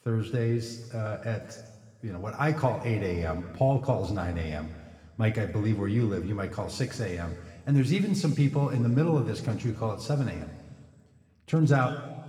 Thursdays uh, at you know what I call 8 a.m. Paul calls 9 a.m. Mike, I believe where you live, you might call 6 a.m. And there's even some people in the middle of this country who call it 7 a.m. Turns out,